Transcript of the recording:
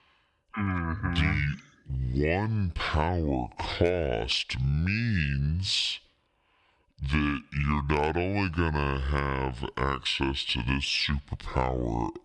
Mm-hmm. The one power cost means that you're not only going to have access to this superpower